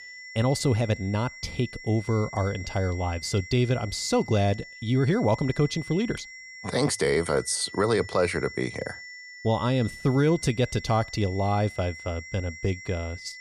and also have it not take over our entire lives. So, David, I'm so glad you're here. Welcome to Coaching for Leaders. Thanks, Dave. It's really a pleasure to be here. Well, I am thrilled to get to talk to you live. I've uh, been a big. Uh,